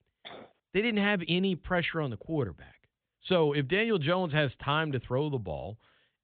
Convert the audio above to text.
they didn't have any pressure on the quarterback. So if Daniel Jones has time to throw the ball,